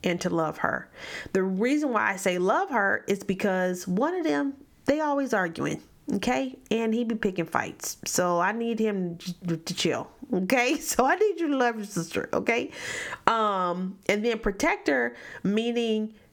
and to love her. The reason why I say love her is because one of them, they always arguing, okay, and he be picking fights. So I need him to chill, okay. So I need you to love your sister, okay. Um, And then protect her, meaning